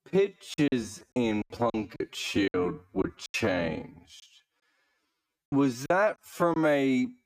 pitches in Plunkett Shield were changed. Was that from a